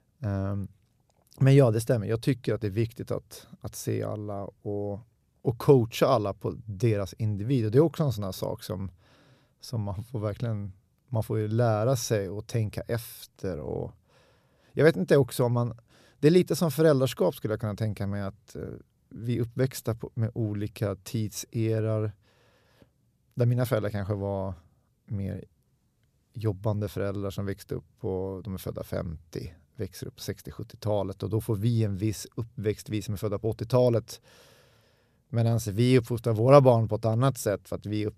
Men ja, det stämmer. Jag tycker att det är viktigt att, att se alla och, och coacha alla på deras individ. Och det är också en sån här sak som, som man får verkligen man får ju lära sig och tänka efter. Och jag vet inte också om man... Det är lite som föräldraskap skulle jag kunna tänka mig. Att... Vi uppväxta med olika tidserar. Där mina föräldrar kanske var mer jobbande föräldrar som växte upp på, de är födda 50, växer upp på 60-70-talet. Och då får vi en viss uppväxt, vi som är födda på 80-talet. medan vi uppfostrar våra barn på ett annat sätt för att vi